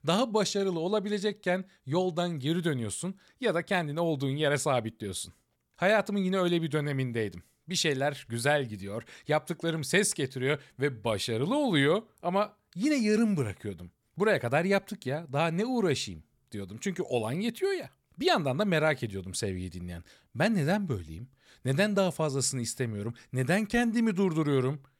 daha başarılı olabilecekken yoldan geri dönüyorsun ya da kendini olduğun yere sabitliyorsun. Hayatımın yine öyle bir dönemindeydim. Bir şeyler güzel gidiyor, yaptıklarım ses getiriyor ve başarılı oluyor ama yine yarım bırakıyordum. Buraya kadar yaptık ya daha ne uğraşayım diyordum çünkü olan yetiyor ya. Bir yandan da merak ediyordum sevgiyi dinleyen. Ben neden böyleyim? Neden daha fazlasını istemiyorum? Neden kendimi durduruyorum?